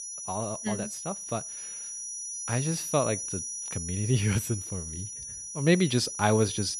all, mm. all that stuff but i just felt like the community wasn't for me or maybe just i was just